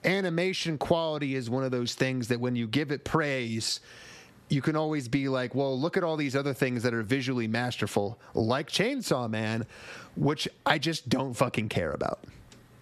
animation quality is one of those things that when you give it praise, you can always be like, "Well, look at all these other things that are visually masterful, like Chainsaw Man, which I just don't fucking care about."